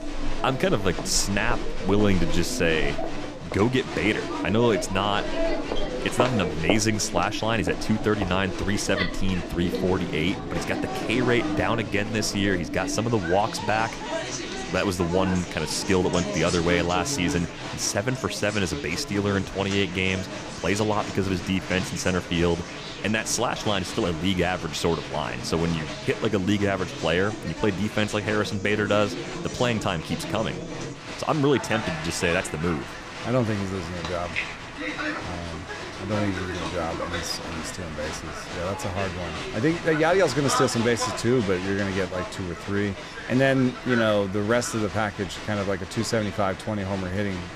I, I'm kind of like snap willing to just say go get Bader. I know it's not. It's not an amazing slash line. He's at 239, 317, 348, but he's got the K rate down again this year. He's got some of the walks back. That was the one kind of skill that went the other way last season. He's seven for seven as a base dealer in 28 games, he plays a lot because of his defense in center field. And that slash line is still a league average sort of line. So when you hit like a league average player and you play defense like Harrison Bader does, the playing time keeps coming. So I'm really tempted to just say that's the move. I don't think he's losing a job. Um, I don't think he's losing a job and he's, and he's stealing bases. Yeah, that's a hard one. I think that going to steal some bases too, but you're going to get like two or three. And then, you know, the rest of the package, kind of like a 275 20 homer hitting